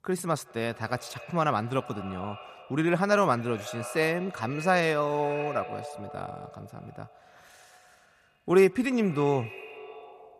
크리스마스 때다 같이 작품 하나 만들었거든요 우리를 하나로 만들어주신 쌤 감사해요 라고 했습니다 감사합니다 우리 피디님도